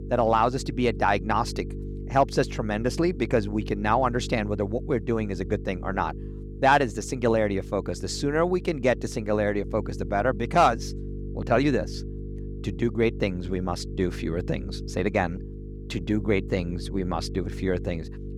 that allows us to be a diagnostic helps us tremendously because we can now understand whether what we're doing is a good thing or not that is the singularity of focus the sooner we can get to singularity of focus the better because we'll tell you this to do great things we must do fewer things say it again to do great things we must do fewer things